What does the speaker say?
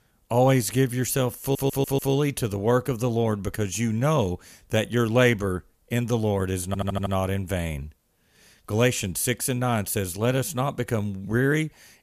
Always give yourself fully to the work of the Lord because you know that your labor in the Lord is not in vain. Galatians 6 and 9 says, Let us not become weary